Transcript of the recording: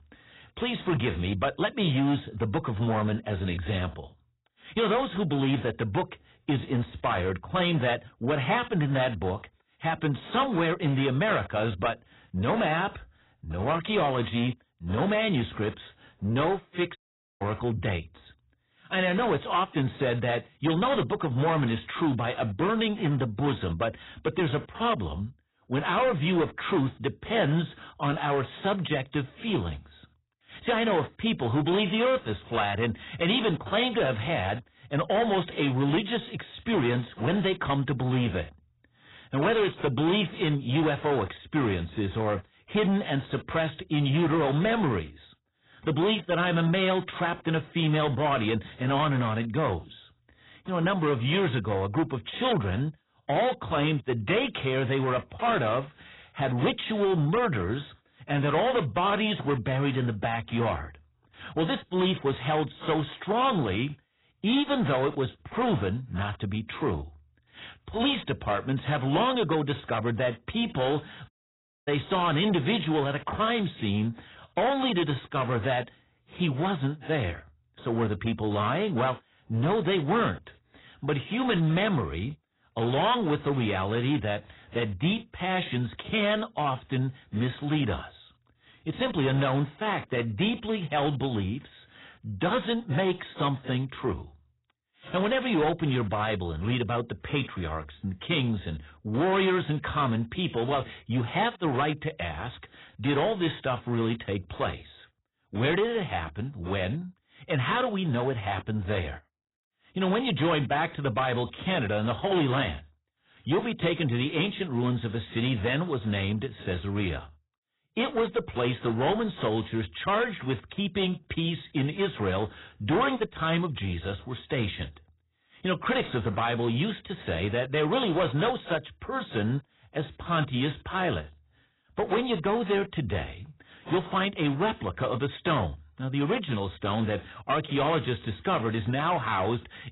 please forgive me, but let me use the Book of Mormon as an example. You know, those who believe that the book is inspired claim that what happened in that book happened somewhere in the Americas, but no map, no archaeology no manuscripts no fixed historical dates and i know it's often said that you'll know the book of mormon is true by a burning in the bosom but but there's a problem when our view of truth depends on our subjective feelings see i know of people who believe the earth is flat and, and even claim to have had an almost a religious experience when they come to believe it and whether it's the belief in ufo experiences or Hidden and suppressed in utero memories. The belief that I'm a male trapped in a female body, and, and on and on it goes. You know, a number of years ago, a group of children all claimed the daycare they were a part of had ritual murders and that all the bodies were buried in the backyard. Well, this belief was held so strongly, even though it was proven not to be true. Police departments have long ago discovered that people they saw an individual at a crime scene only to discover that he wasn't there. So were the people lying? Well, no, they weren't. But human memory, along with the reality that, that deep passions can often mislead us. It's simply a known fact that deeply held beliefs doesn't make something true. And whenever you open your Bible and read about the patriarchs and kings and warriors and common people, well, you have the right to ask did all this stuff really take place? Where did it happen? When? And how do we know it happened there? You know, when you join Back to the Bible Canada and the Holy Land, you'll be taken to the ancient ruins of a city then was named Caesarea it was the place the roman soldiers charged with keeping peace in israel during the time of jesus were stationed you know critics of the bible used to say that there really was no such person as pontius pilate but when you go there today you'll find a replica of a stone now the original stone that archaeologists discovered is now housed